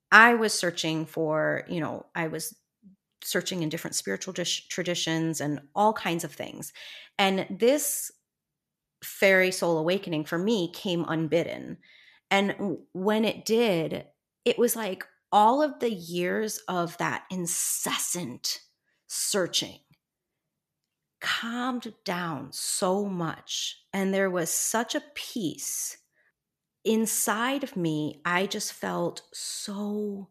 i was searching for you know i was searching in different spiritual traditions and all kinds of things and this Fairy soul awakening for me came unbidden. And when it did, it was like all of the years of that incessant searching calmed down so much. And there was such a peace inside of me. I just felt so